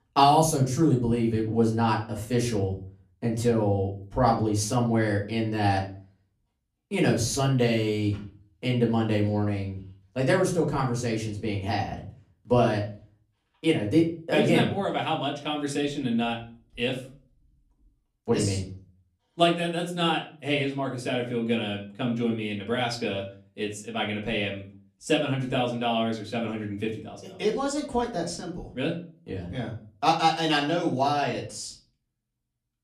I also truly believe it was not official until probably somewhere in that, you know, Sunday into Monday morning. Like there were still conversations being had, but, you know, the. Isn't that more of a how much conversation and not if? what do it's, you mean like that that's not hey is marcus satterfield gonna come join me in nebraska it's am i gonna pay him $700000 or $750000 it wasn't quite that simple really yeah yeah I, I, and i know why it's